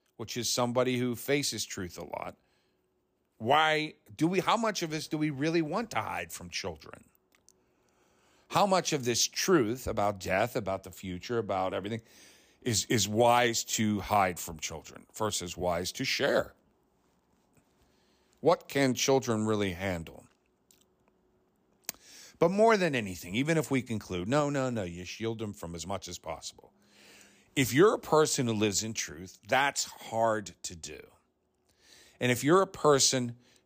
which is somebody who faces truth a lot. Why do we how much of this do we really want to hide from children? How much of this truth about death, about the future, about everything is is wise to hide from children versus wise to share? What can children really handle? But more than anything, even if we conclude, no, no, no, you shield them from as much as possible. If you're a person who lives in truth, that's hard to do. And if you're a person